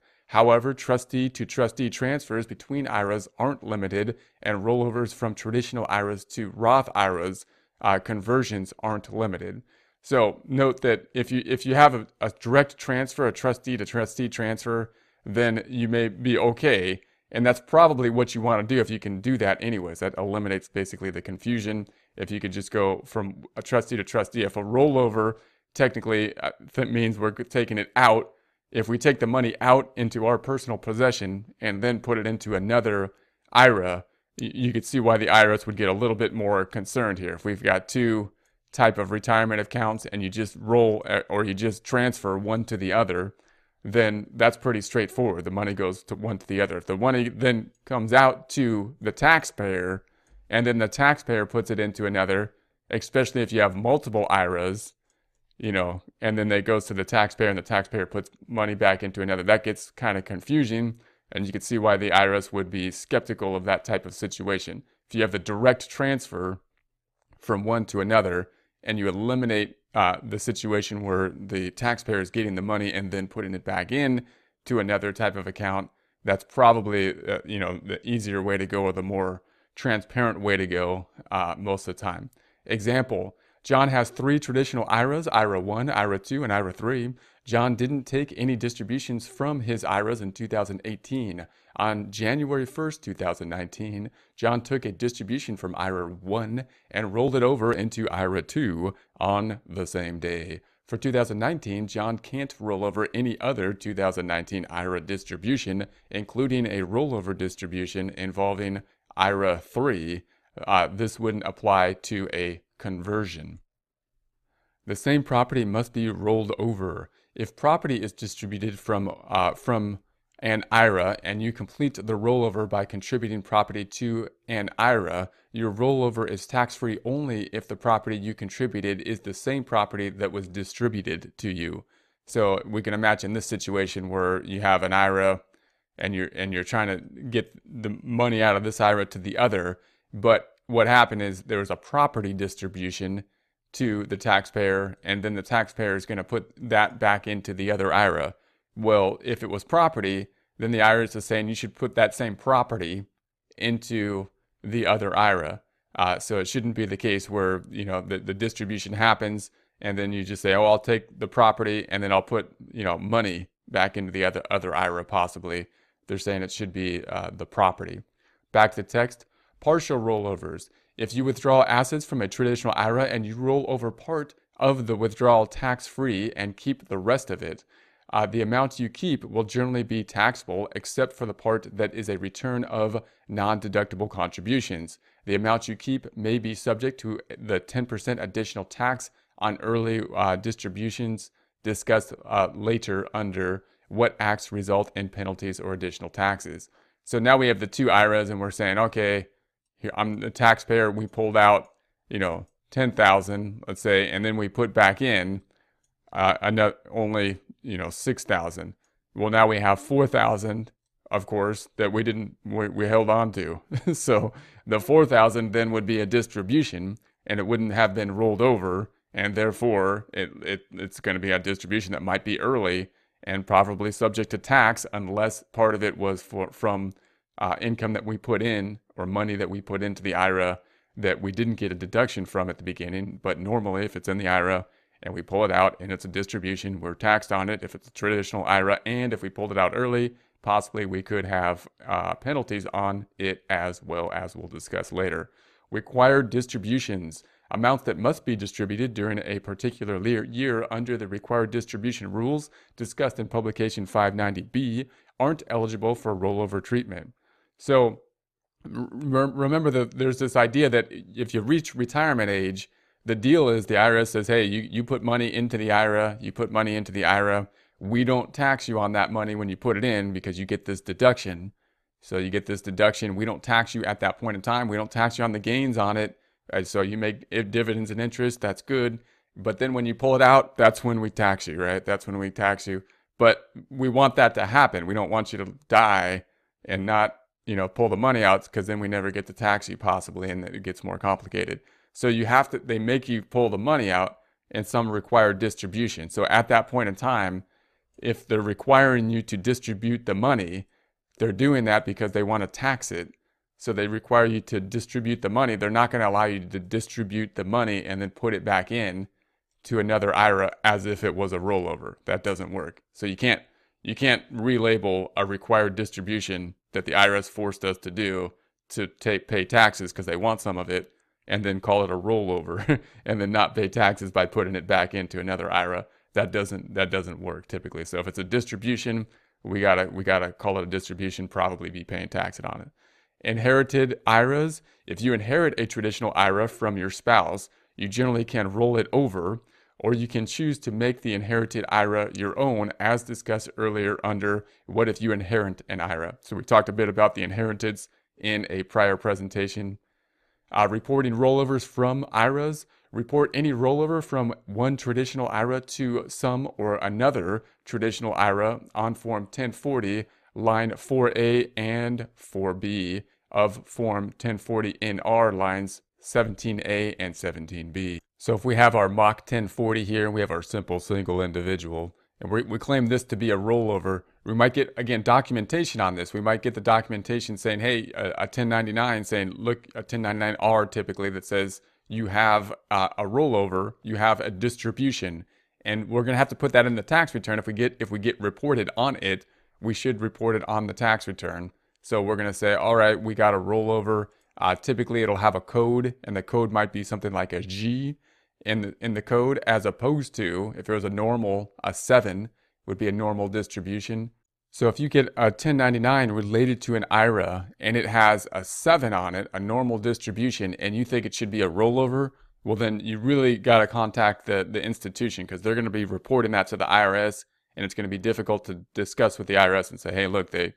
however trustee to trustee transfers between iras aren't limited and rollovers from traditional iras to roth iras uh, conversions aren't limited so note that if you, if you have a, a direct transfer a trustee to trustee transfer then you may be okay and that's probably what you want to do if you can do that anyways that eliminates basically the confusion if you could just go from a trustee to trustee if a rollover technically that means we're taking it out if we take the money out into our personal possession and then put it into another ira you could see why the iras would get a little bit more concerned here if we've got two type of retirement accounts and you just roll or you just transfer one to the other then that's pretty straightforward the money goes to one to the other if the money then comes out to the taxpayer and then the taxpayer puts it into another especially if you have multiple iras you know, and then they goes to the taxpayer, and the taxpayer puts money back into another. That gets kind of confusing, and you can see why the IRS would be skeptical of that type of situation. If you have the direct transfer from one to another, and you eliminate uh, the situation where the taxpayer is getting the money and then putting it back in to another type of account, that's probably uh, you know the easier way to go or the more transparent way to go uh, most of the time. Example. John has 3 traditional IRAs, IRA1, IRA2, and IRA3. John didn't take any distributions from his IRAs in 2018. On January 1, 2019, John took a distribution from IRA1 and rolled it over into IRA2 on the same day. For 2019, John can't roll over any other 2019 IRA distribution including a rollover distribution involving IRA3. Uh, this wouldn't apply to a Conversion. The same property must be rolled over if property is distributed from uh, from an IRA and you complete the rollover by contributing property to an IRA. Your rollover is tax-free only if the property you contributed is the same property that was distributed to you. So we can imagine this situation where you have an IRA and you and you're trying to get the money out of this IRA to the other, but what happened is there was a property distribution to the taxpayer and then the taxpayer is going to put that back into the other ira well if it was property then the ira is saying you should put that same property into the other ira uh, so it shouldn't be the case where you know the, the distribution happens and then you just say oh i'll take the property and then i'll put you know money back into the other other ira possibly they're saying it should be uh, the property back to text Partial rollovers. If you withdraw assets from a traditional IRA and you roll over part of the withdrawal tax free and keep the rest of it, uh, the amount you keep will generally be taxable except for the part that is a return of non deductible contributions. The amount you keep may be subject to the 10% additional tax on early uh, distributions discussed uh, later under what acts result in penalties or additional taxes. So now we have the two IRAs and we're saying, okay, I'm a taxpayer. We pulled out, you know, 10,000, let's say, and then we put back in uh, another, only, you know, 6,000. Well, now we have 4,000, of course, that we didn't, we, we held on to. so the 4,000 then would be a distribution and it wouldn't have been rolled over. And therefore, it, it it's going to be a distribution that might be early and probably subject to tax unless part of it was for, from. Uh, Income that we put in or money that we put into the IRA that we didn't get a deduction from at the beginning. But normally, if it's in the IRA and we pull it out and it's a distribution, we're taxed on it if it's a traditional IRA. And if we pulled it out early, possibly we could have uh, penalties on it as well, as we'll discuss later. Required distributions amounts that must be distributed during a particular year under the required distribution rules discussed in publication 590B aren't eligible for rollover treatment so re- remember that there's this idea that if you reach retirement age, the deal is the irs says, hey, you, you put money into the ira, you put money into the ira, we don't tax you on that money when you put it in because you get this deduction. so you get this deduction, we don't tax you at that point in time, we don't tax you on the gains on it. so you make dividends and in interest, that's good. but then when you pull it out, that's when we tax you, right? that's when we tax you. but we want that to happen. we don't want you to die and not. You know, pull the money out because then we never get to tax you possibly, and it gets more complicated. So you have to—they make you pull the money out, and some require distribution. So at that point in time, if they're requiring you to distribute the money, they're doing that because they want to tax it. So they require you to distribute the money. They're not going to allow you to distribute the money and then put it back in to another IRA as if it was a rollover. That doesn't work. So you can't—you can't relabel a required distribution. That the IRAs forced us to do to take pay taxes because they want some of it, and then call it a rollover, and then not pay taxes by putting it back into another IRA. That doesn't that doesn't work typically. So if it's a distribution, we gotta we gotta call it a distribution. Probably be paying taxes on it. Inherited IRAs. If you inherit a traditional IRA from your spouse, you generally can roll it over. Or you can choose to make the inherited IRA your own, as discussed earlier under "What if you inherit an IRA?" So we talked a bit about the inheritance in a prior presentation. Uh, reporting rollovers from IRAs report any rollover from one traditional IRA to some or another traditional IRA on form 1040, line 4A and 4B of form 1040 in our lines 17A and 17B. So if we have our Mach 1040 here, and we have our simple single individual, and we, we claim this to be a rollover. We might get again documentation on this. We might get the documentation saying, "Hey, a, a 1099 saying look, a 1099 R typically that says you have uh, a rollover, you have a distribution, and we're going to have to put that in the tax return. If we get if we get reported on it, we should report it on the tax return. So we're going to say, all right, we got a rollover. Uh, typically, it'll have a code, and the code might be something like a G in the, in the code as opposed to if it was a normal a seven would be a normal distribution so if you get a 1099 related to an ira and it has a seven on it a normal distribution and you think it should be a rollover well then you really got to contact the the institution because they're going to be reporting that to the irs and it's going to be difficult to discuss with the irs and say hey look they